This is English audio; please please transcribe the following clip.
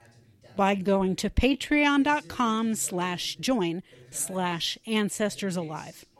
by going to patreon.com slash join slash Alive.